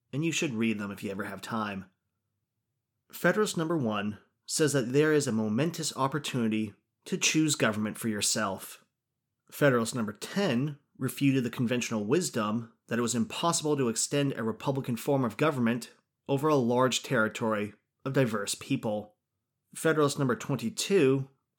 and you should read them if you ever have time federalist number 1 says that there is a momentous opportunity to choose government for yourself federalist number 10 refuted the conventional wisdom that it was impossible to extend a republican form of government over a large territory of diverse people federalist number